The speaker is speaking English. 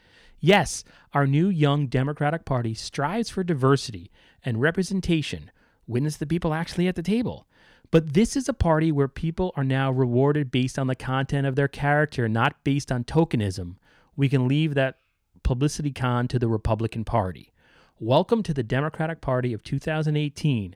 Yes, our new young Democratic Party strives for diversity and representation. Witness the people actually at the table. But this is a party where people are now rewarded based on the content of their character, not based on tokenism. We can leave that publicity con to the Republican Party. Welcome to the Democratic Party of 2018